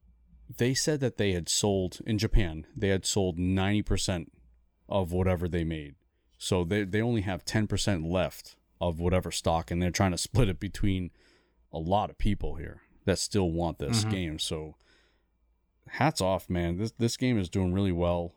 they said that they had sold in Japan, they had sold ninety percent of whatever they made. So they they only have ten percent left of whatever stock and they're trying to split it between a lot of people here that still want this mm-hmm. game. So hats off, man. This this game is doing really well.